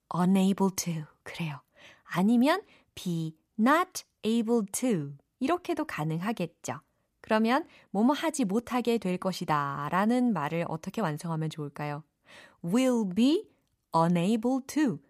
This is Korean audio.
unable to. 그래요. 아니면 be not able to. 이렇게도 가능하겠죠. 그러면 뭐뭐 하지 못하게 될 것이다. 라는 말을 어떻게 완성하면 좋을까요? will be Unable to